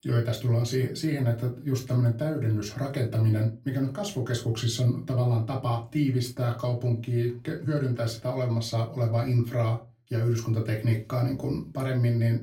Joo, ja tässä tullaan siihen, että just tämmöinen täydennysrakentaminen, mikä nyt kasvukeskuksissa on tavallaan tapa tiivistää kaupunkia, hyödyntää sitä olemassa olevaa infraa ja yhdyskuntatekniikkaa niin kuin paremmin, niin